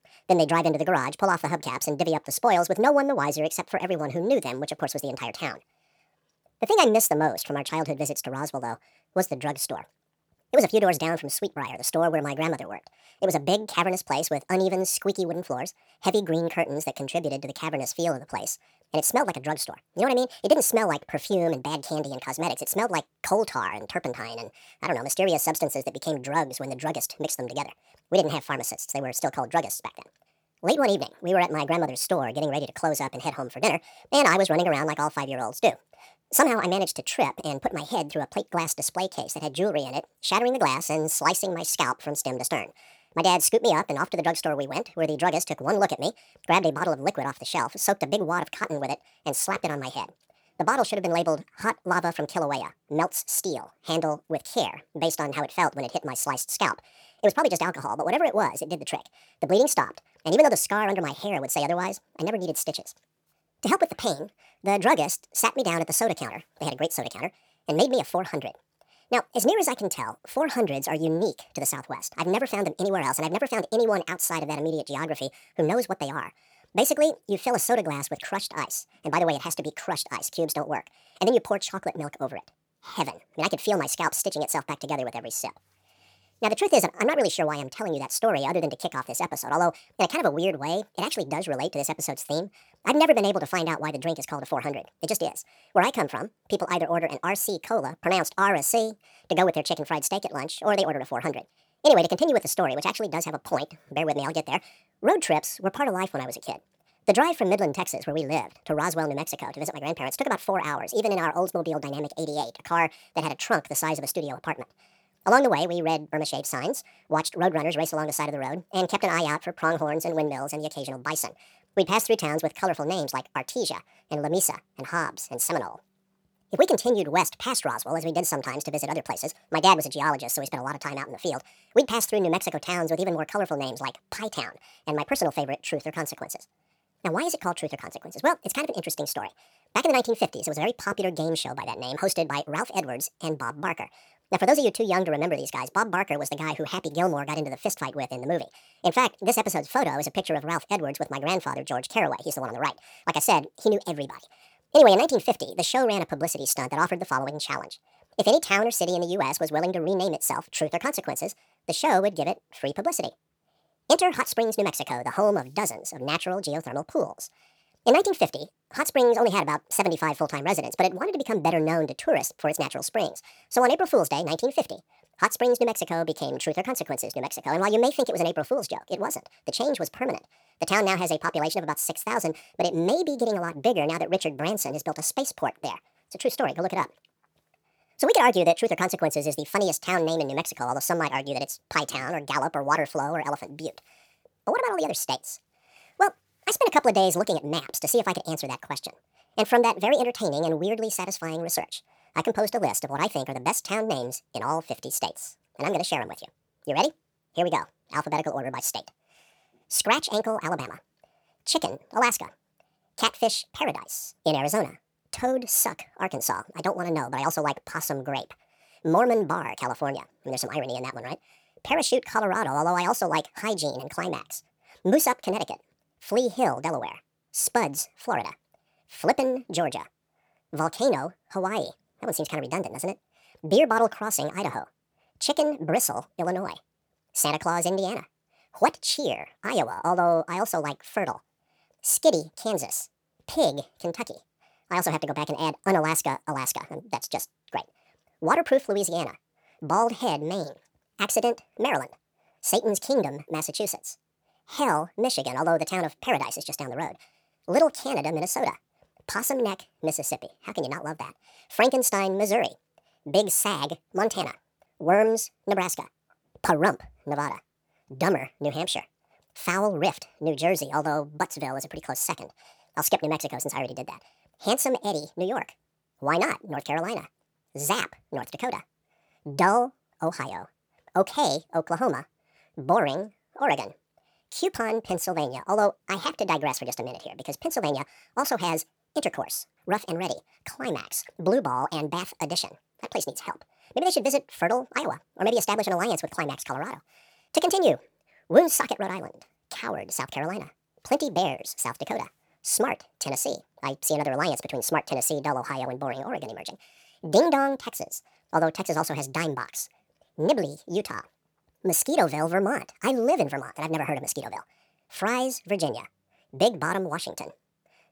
Then they'd drive into the garage, pull off the hubcaps, and divvy up the spoils with no one the wiser except for everyone who knew them, which of course was the entire town. The thing I missed the most from our childhood visits to Roswell, though, was the drugstore. It was a few doors down from Sweetbriar, the store where my grandmother worked. It was a big, cavernous place with uneven, squeaky wooden floors, heavy green curtains that contributed to the cavernous feel of the place, and it smelled like a drugstore. You know what I mean? It didn't smell like perfume and bad candy and cosmetics. It smelled like coal tar and turpentine and I don't know, mysterious substances that became drugs when the druggist mixed them together. We didn't have pharmacists, they were still called druggists back then. Late one evening, we were at my grandmother's store getting ready to close up and head home for dinner, and I was running around like all five year olds do. Somehow I managed to trip and put my head through a plate glass display case that had jewelry in it, shattering the glass and slicing my scalp from stem to stern. My dad scooped me up, and off to the drugstore we went. Where the druggist took one look at me, grabbed a bottle of liquid off the shelf, soaked a big wad of cotton with it, and slapped it on my head. The bottle should have been labeled Hot Lava from Kilauea, Melts Steel, Handle with Care, based on how it felt when it hit my sliced scalp. It was probably just alcohol, but whatever it was, it did the trick. The bleeding stopped. And even though the scar under my hair would say otherwise, I never needed stitches. To help with the pain, the druggist sat me down at the soda counter, they had a great soda counter, and made me a 400. Now, as near as I can tell, 400s are unique to the Southwest. I've never found them anywhere else, and I've never found anyone outside of that immediate geography who knows what they are. Basically, you fill a soda glass with crushed ice. And by the way, it has to be crushed ice. Cubes don't work. And then you pour chocolate milk over it. Heaven. I mean, I could feel my scalp stitching itself back together with every sip. Now, the truth is, I'm not really sure why I'm telling you that story other than to kick off this episode. Although, in a kind of a weird way, it actually does relate to this episode's theme. I've never been able to find out why the drink is called a 400. It just is. Where I come from, people either order an rc cola pronounced r-s-c to go with their chicken fried steak at lunch or they order a 400 anyway to continue with the story which actually does have a point bear with me i'll get there road trips were part of life when i was a kid the drive from midland texas where we lived to roswell new mexico to visit my grandparents took about four hours even in our oldsmobile dynamic 88 a car that had a trunk the size of a studio apartment Along the way, we read Burma Shave signs, watched roadrunners race along the side of the road, and kept an eye out for pronghorns and windmills and the occasional bison. We'd pass through towns with colorful names like Artesia and Lemisa and Hobbs and Seminole. If we continued west past Roswell, as we did sometimes to visit other places, my dad was a geologist, so he spent a lot of time out in the field. We'd pass through New Mexico towns with even more colorful names like Pie Town and my personal favorite, Truth or Consequences. Now, why is it called Truth or Consequences? Well, it's kind of an interesting story. Back in the 1950s, it was a very popular game show by that name hosted by Ralph Edwards and Bob Barker. Now, for those of you too young to remember these guys, Bob Barker was the guy who Happy Gilmore got into the fistfight with in the movie in fact this episode's photo is a picture of ralph edwards with my grandfather george carraway he's the one on the right like i said he knew everybody anyway in 1950 the show ran a publicity stunt that offered the following challenge if any town or city in the u.s was willing to rename itself truth or consequences the show would give it free publicity enter hot springs new mexico the home of dozens of natural geothermal pools in 1950, Hot Springs only had about 75 full time residents, but it wanted to become better known to tourists for its natural springs. So on April Fool's Day, 1950, Hot Springs, New Mexico became Truth or Consequences, New Mexico. And while you may think it was an April Fool's joke, it wasn't. The change was permanent. The town now has a population of about 6,000, but it may be getting a lot bigger now that Richard Branson has built a spaceport there. It's a true story. Go look it up. So, we could argue that Truth or Consequences is the funniest town name in New Mexico, although some might argue that it's Pie Town or Gallup or Waterflow or Elephant Butte. But what about all the other states? Well, I spent a couple of days looking at maps to see if I could answer that question. And from that very entertaining and weirdly satisfying research, I composed a list of what I think are the best town names. In all 50 states, and I'm going to share them with you. You ready? Here we go. Alphabetical order by state. Scratch Ankle, Alabama. Chicken, Alaska. Catfish Paradise, in Arizona. Toad Suck, Arkansas. I don't want to know, but I also like Possum Grape. Mormon Bar, California. I mean, there's some irony in that one, right? Parachute Colorado, although I also like hygiene and climax. Mooseup, Connecticut, Flea Hill, Delaware, Spuds, Florida, Flippin, Georgia, Volcano, Hawaii. That one seems kind of redundant, doesn't it? Beer Bottle Crossing, Idaho. Chicken Bristle, Illinois, Santa Claus, Indiana. What cheer? Iowa although I also like fertile skiddy Kansas pig Kentucky I also have to go back and add unalaska Alaska um, that's just great waterproof Louisiana bald head Maine accident Maryland satan's kingdom Massachusetts hell Michigan although the town of paradise is just down the road Little Canada Minnesota Possum Neck Mississippi how can you not love that Frankenstein Missouri Big Sag Montana Worms Nebraska Parump Nevada Dummer New Hampshire Fowl Rift New Jersey although Buttsville is a pretty close second I'll skip New Mexico since I already did that Handsome Eddy New York why not, North Carolina? Zap, North Dakota. Dull, Ohio. Okay, Oklahoma. Boring, Oregon. Coupon, Pennsylvania. Although I have to digress for just a minute here because Pennsylvania also has Intercourse, Rough and Ready, Climax, Blue Ball, and Bath Edition. That place needs help maybe they should visit fertile, iowa, or maybe establish an alliance with climax, colorado. to continue: woonsocket, rhode island; coward, south carolina; plenty bears, south dakota; smart, tennessee. i see another alliance between smart, tennessee, dull, ohio, and boring, oregon emerging. ding dong, texas, although texas also has dime box. Nibbley, utah. Mosquitoville, Vermont. I live in Vermont, and I've never heard of Mosquitoville. Fries, Virginia. Big Bottom Washington.